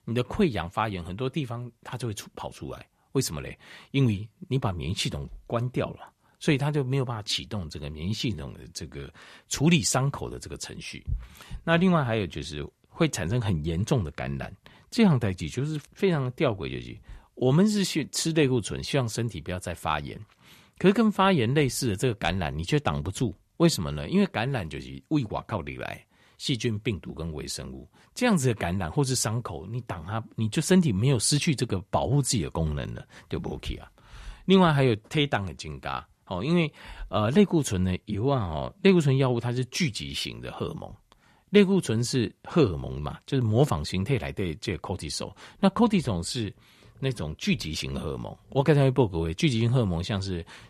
你的溃疡发炎，很多地方它就会出跑出来。为什么嘞？因为你把免疫系统关掉了，所以他就没有办法启动这个免疫系统的这个处理伤口的这个程序。那另外还有就是会产生很严重的感染，这样代际就是非常的吊诡。就是我们是去吃类固醇，希望身体不要再发炎，可是跟发炎类似的这个感染，你却挡不住。为什么呢？因为感染就是胃瓦靠里来。细菌、病毒跟微生物这样子的感染或是伤口，你挡它，你就身体没有失去这个保护自己的功能了，对不 OK 啊？另外还有推挡的精咖，哦，因为呃，类固醇呢，以万哦、啊，类固醇药物它是聚集型的荷尔蒙，类固醇是荷尔蒙嘛，就是模仿形态来对这个 Cortisol，那 Cortisol 是。那种聚集型荷尔蒙，我刚才又报告各位，聚集型荷尔蒙像是